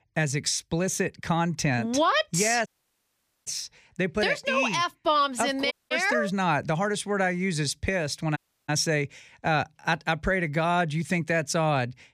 As explicit content. What? Yes, they put. There's no e. f bombs in course there. There's not. The hardest word I use is pissed. When I say, uh, I I pray to God. You think that's odd?